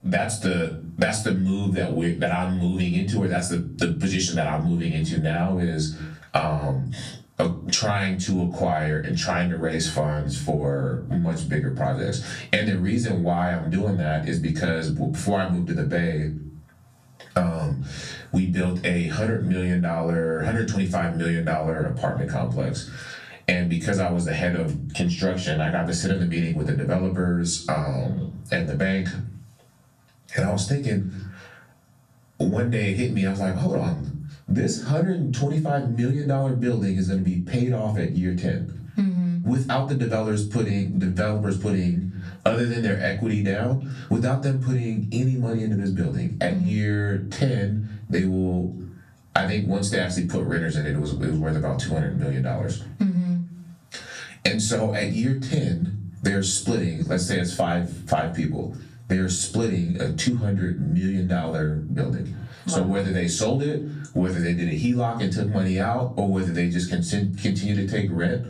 that's the that's the move that we that I'm moving into, or that's the, the position that I'm moving into now is, um, a, trying to acquire and trying to raise funds for much bigger projects. And the reason why I'm doing that is because well, before I moved to the Bay, um. We built a hundred million dollar, $125 million apartment complex. And because I was the head of construction, I got to sit in the meeting with the developers um, and the bank. And I was thinking, one day it hit me, I was like, hold on, this $125 million building is going to be paid off at year 10 mm-hmm. without the developers putting developers putting other than their equity down, without them putting any money into this building at mm-hmm. year 10 they will i think once they actually put renters in it it was, it was worth about $200 million mm-hmm. and so at year 10 they are splitting let's say it's five five people they are splitting a $200 million building wow. so whether they sold it whether they did a HELOC and took money out or whether they just continue to take rent